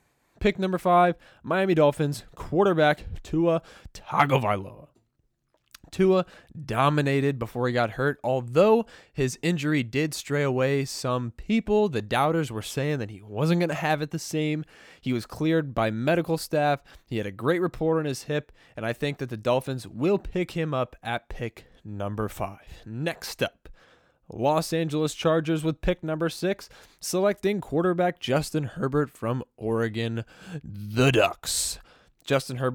Pick number five Miami Dolphins quarterback Tua Tagovailoa. Tua dominated before he got hurt, although his injury did stray away some people. The doubters were saying that he wasn't gonna have it the same. He was cleared by medical staff. He had a great report on his hip. And I think that the Dolphins will pick him up at pick number five. Next up, Los Angeles Chargers with pick number six, selecting quarterback Justin Herbert from Oregon, the Ducks. Justin